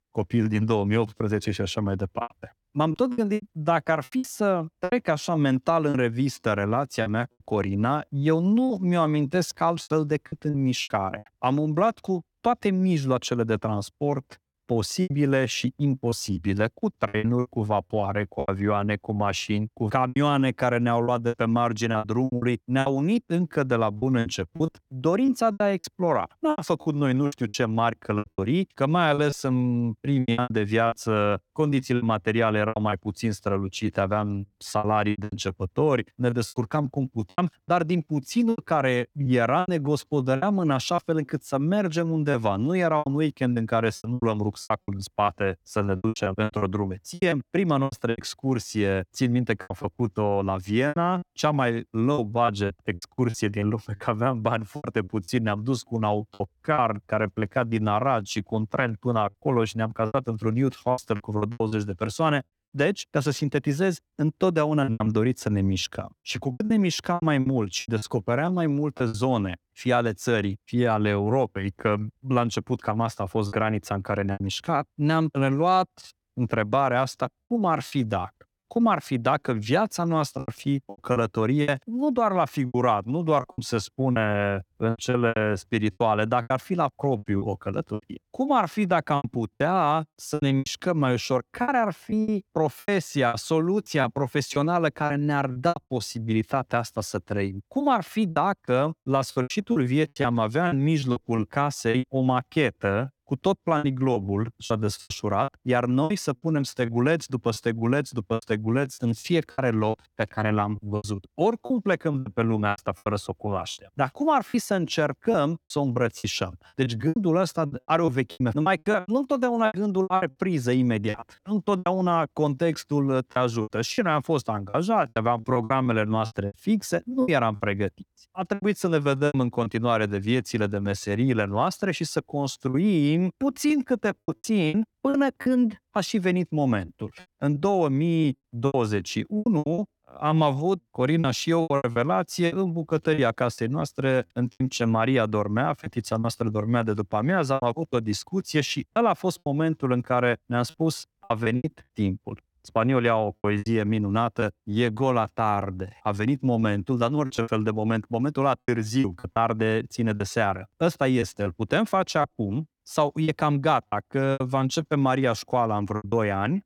copil din 2018 și așa mai departe m-am tot gândit, dacă ar fi să trec așa mental în revistă relația mea cu Corina, eu nu mi-o amintesc altfel decât în mișcare. Am umblat cu toate mijloacele de transport posibile și imposibile, cu trenuri, cu vapoare, cu avioane, cu mașini, cu camioane care ne-au luat de pe marginea drumului, ne-au unit încă de la bun început dorința de a explora. N-a făcut noi nu știu ce mari călătorii, că mai ales în primii ani de viață Condițiile materiale erau mai puțin strălucite, aveam salarii de începători, ne descurcam cum puteam, dar din puținul care era ne gospodăream în așa fel încât să mergem undeva. Nu era un weekend în care să nu luăm rucsacul în spate să ne ducem într-o drumeție. Prima noastră excursie, țin minte că am făcut-o la Viena, cea mai low budget excursie din lume, că aveam bani foarte puțini, ne-am dus cu un autocar care pleca din Arad și cu un tren până acolo și ne-am cazat într-un youth hostel cu vreo 20 de persoane. Deci, ca să sintetizez, întotdeauna ne-am dorit să ne mișcăm. Și cu cât ne mișcam mai mult și descopeream mai multe zone, fie ale țării, fie ale Europei, că la început cam asta a fost granița în care ne-am mișcat, ne-am reluat întrebarea asta, cum ar fi dacă? Cum ar fi dacă viața noastră ar fi o călătorie, nu doar la figurat, nu doar cum se spune în cele spirituale, dacă ar fi la propriu o călătorie? Cum ar fi dacă am putea să ne mișcăm mai ușor? Care ar fi profesia, soluția profesională care ne-ar da posibilitatea asta să trăim? Cum ar fi dacă la sfârșitul vieții am avea în mijlocul casei o machetă? cu tot planii globul s-a desfășurat, iar noi să punem steguleți după steguleți după steguleți în fiecare loc pe care l-am văzut. Oricum plecăm de pe lumea asta fără să o cunoaștem. Dar cum ar fi să încercăm să o îmbrățișăm? Deci gândul ăsta are o vechime. Numai că nu întotdeauna gândul are priză imediat. Nu întotdeauna contextul te ajută. Și noi am fost angajați, aveam programele noastre fixe, nu eram pregătiți. A trebuit să ne vedem în continuare de viețile, de meseriile noastre și să construim puțin, câte puțin, până când a și venit momentul. În 2021 am avut, Corina și eu, o revelație în bucătăria casei noastre, în timp ce Maria dormea, fetița noastră dormea de după amiază, am avut o discuție și el a fost momentul în care ne am spus, a venit timpul. Spaniolii au o poezie minunată, e gola tarde. A venit momentul, dar nu orice fel de moment, momentul a târziu, că tarde ține de seară. Ăsta este, îl putem face acum, sau e cam gata, că va începe Maria școala în vreo 2 ani,